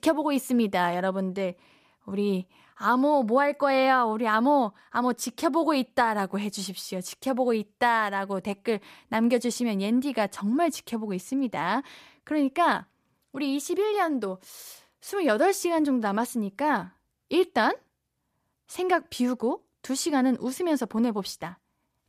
있습니다. 여러분들 우리 아무 뭐할 거예요? 우리 아무 아무 지켜보고 있다라고 해주십시오. 지켜보고 있다라고 댓글 남겨주시면 엔디가 정말 지켜보고 있습니다. 그러니까. 우리 21년도 28시간 정도 남았으니까 일단 생각 비우고 2시간은 웃으면서 보내봅시다.